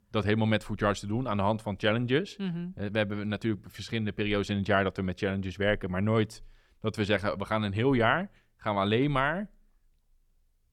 dat helemaal met voetjards te doen aan de hand van challenges. Mm-hmm. Uh, we hebben natuurlijk verschillende periodes in het jaar dat we met challenges werken, maar nooit dat we zeggen we gaan een heel jaar, gaan we alleen maar